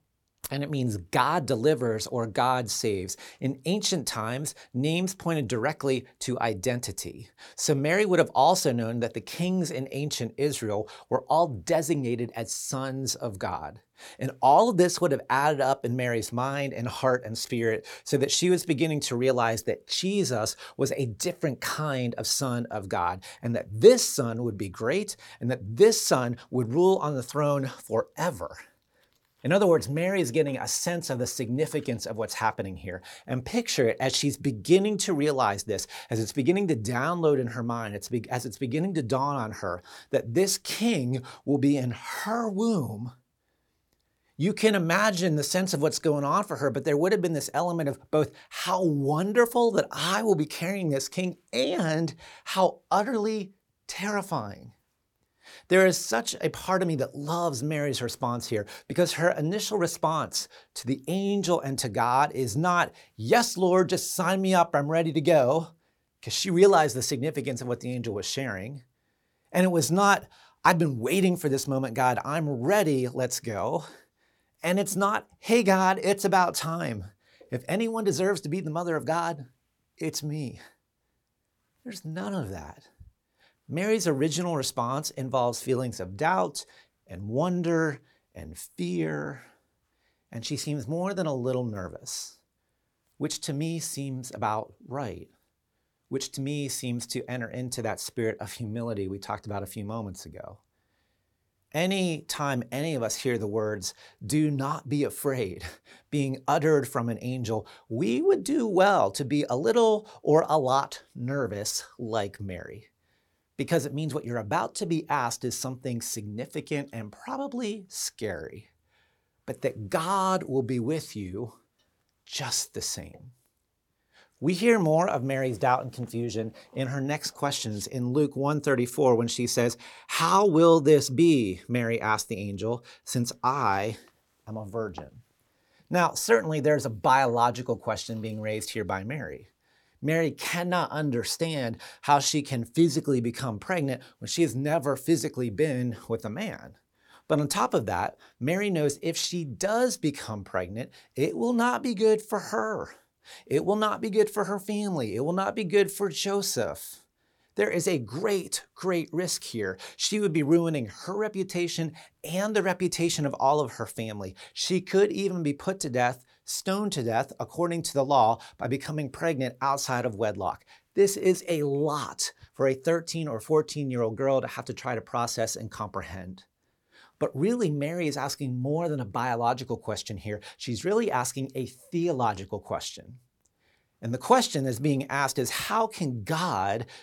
And it means God delivers or God saves. In ancient times, names pointed directly to identity. So Mary would have also known that the kings in ancient Israel were all designated as sons of God. And all of this would have added up in Mary's mind and heart and spirit so that she was beginning to realize that Jesus was a different kind of son of God and that this son would be great and that this son would rule on the throne forever. In other words, Mary is getting a sense of the significance of what's happening here. And picture it as she's beginning to realize this, as it's beginning to download in her mind, it's be- as it's beginning to dawn on her that this king will be in her womb. You can imagine the sense of what's going on for her, but there would have been this element of both how wonderful that I will be carrying this king and how utterly terrifying. There is such a part of me that loves Mary's response here because her initial response to the angel and to God is not, Yes, Lord, just sign me up, I'm ready to go, because she realized the significance of what the angel was sharing. And it was not, I've been waiting for this moment, God, I'm ready, let's go. And it's not, Hey, God, it's about time. If anyone deserves to be the mother of God, it's me. There's none of that. Mary's original response involves feelings of doubt and wonder and fear and she seems more than a little nervous which to me seems about right which to me seems to enter into that spirit of humility we talked about a few moments ago any time any of us hear the words do not be afraid being uttered from an angel we would do well to be a little or a lot nervous like Mary because it means what you're about to be asked is something significant and probably scary. But that God will be with you just the same. We hear more of Mary's doubt and confusion in her next questions in Luke 1:34 when she says, "How will this be?" Mary asked the angel, "since I am a virgin." Now, certainly there's a biological question being raised here by Mary. Mary cannot understand how she can physically become pregnant when she has never physically been with a man. But on top of that, Mary knows if she does become pregnant, it will not be good for her. It will not be good for her family. It will not be good for Joseph. There is a great, great risk here. She would be ruining her reputation and the reputation of all of her family. She could even be put to death. Stoned to death according to the law by becoming pregnant outside of wedlock. This is a lot for a 13 or 14 year old girl to have to try to process and comprehend. But really, Mary is asking more than a biological question here, she's really asking a theological question. And the question that's being asked is how can God